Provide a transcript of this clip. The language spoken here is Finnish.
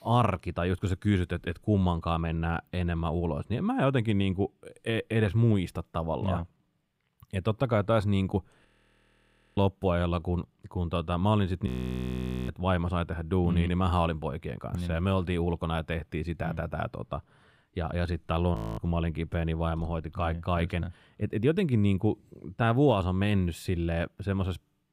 arki, tai just kun sä kysyt, että, että kummankaan mennään enemmän ulos, niin mä en jotenkin niin kuin edes muista tavallaan. Yeah. Ja totta kai taisi loppuajalla, kun, kun tota, mä olin sitten niinku et vaimo sai tehdä duunia, mm. niin mä olin poikien kanssa. Mm. Ja me oltiin ulkona ja tehtiin sitä mm. tätä tätä. Tota, ja, ja sitten luonnollisesti, kun mä olin kipeä, niin vaimo hoiti kaiken. Mm. Mm. Et, et jotenkin niinku, tämä vuosi on mennyt semmoisessa